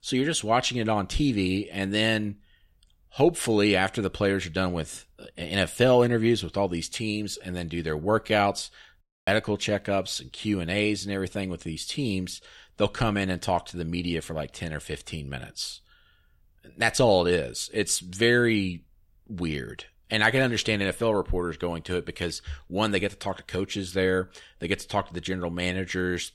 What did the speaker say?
so you're just watching it on tv and then hopefully after the players are done with nfl interviews with all these teams and then do their workouts medical checkups and q and a's and everything with these teams they'll come in and talk to the media for like 10 or 15 minutes that's all it is it's very weird and I can understand NFL reporters going to it because one, they get to talk to coaches there. They get to talk to the general managers,